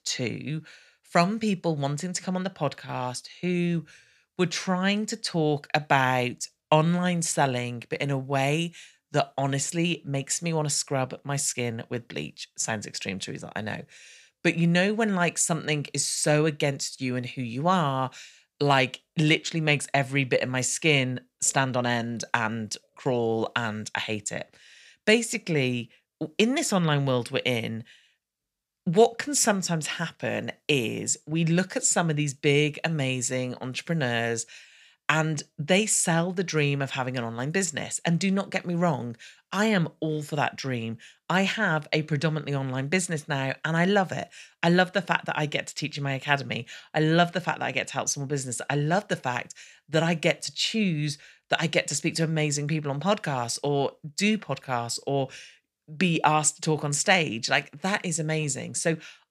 to from people wanting to come on the podcast who were trying to talk about online selling, but in a way that honestly makes me want to scrub my skin with bleach. Sounds extreme, that I know but you know when like something is so against you and who you are like literally makes every bit of my skin stand on end and crawl and i hate it basically in this online world we're in what can sometimes happen is we look at some of these big amazing entrepreneurs and they sell the dream of having an online business. And do not get me wrong, I am all for that dream. I have a predominantly online business now and I love it. I love the fact that I get to teach in my academy. I love the fact that I get to help small business. I love the fact that I get to choose that I get to speak to amazing people on podcasts or do podcasts or be asked to talk on stage. Like that is amazing. So